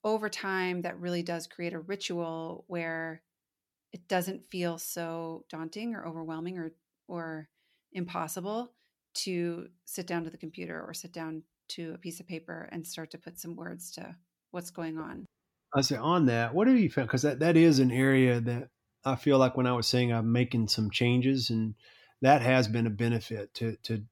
over time, that really does create a ritual where it doesn't feel so daunting or overwhelming or, or impossible to sit down to the computer or sit down to a piece of paper and start to put some words to what's going on. I say on that. What have you found? Because that, that is an area that I feel like when I was saying I'm making some changes, and that has been a benefit to to